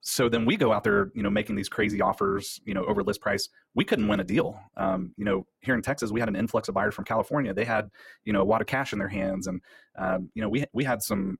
so then we go out there you know making these crazy offers you know over list price we couldn't win a deal um you know here in texas we had an influx of buyers from california they had you know a lot of cash in their hands and um, you know we we had some